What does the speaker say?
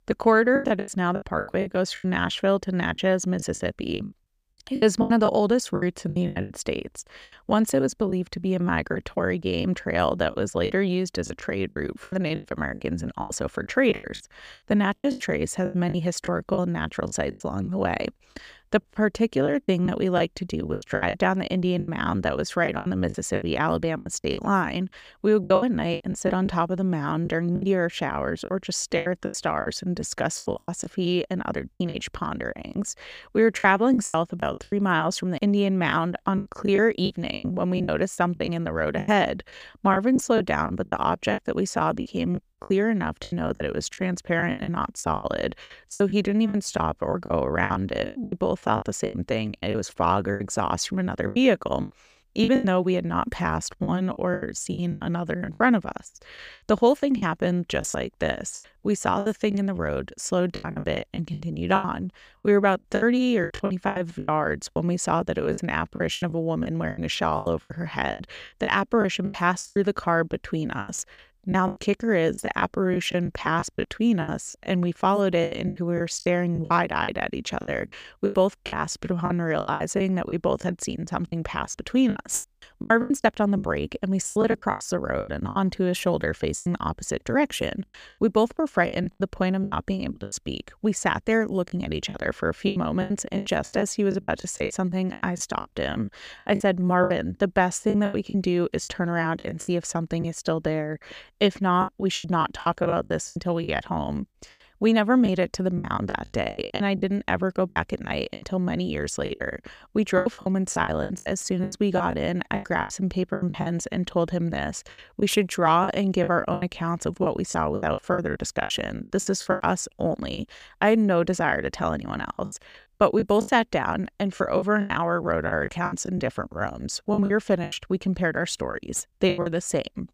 The corridor that is now the parkway goes from Nashville to Natchez, Mississippi. It is one of the oldest routes in the United States. Once it was believed to be a migratory game trail that was later used as a trade route for the Native Americans and also for traders. The Natchez Trace has many historical and natural sites along the way. The particular thing that we liked to do was drive down the Indian Mound that was right on the Mississippi Alabama state line. We would go at night and sit on top of the mound during meteor showers or just stare at the stars and discuss philosophy and other teenage ponderings. We were traveling south about three miles from the Indian Mound on a clear evening when we noticed something in the road ahead. Marvin slowed down, but the object that we saw became Clear enough to know that it was transparent and not solid, so he didn't even stop or go around it. We both thought the same thing it was fog or exhaust from another vehicle, even though we had not passed one or seen another in front of us. The whole thing happened just like this. We saw the thing in the road, slowed down a bit, and continued on. We were about 30 or 25 yards when we saw that it was an apparition of a woman wearing a shawl over her head. The apparition passed through the car between us. Now, the kicker is the apparition passed between us, and we followed it until we were staring wide eyed at each other. We both gasped upon realizing that we both had seen something pass between us. Marvin stepped on the brake and we slid across the road and onto his shoulder facing the opposite direction. We both were frightened to the point of not being able to speak. We sat there looking at each other for a few moments, and just as he was about to say something, I stopped him. I said, Marvin, the best thing that we can do is turn around and see if something is still there. If not, we should not talk about this until we get home. We never made it to the mound that day, and I didn't ever go back at night until many years later. We drove home in silence. As soon as we got in, I grabbed some paper and pens and told him this we should draw and give our own accounts of what we saw without further discussion. This is for us only. I had no desire to tell anyone else. But we both sat down and for over an hour wrote our accounts in different rooms. When we were finished, we compared our stories. They were the same.